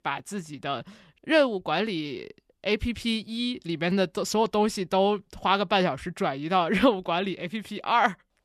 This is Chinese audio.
把自己的任务管理。A P P 一里边的都所有东西都花个半小时转移到任务管理 A P P 二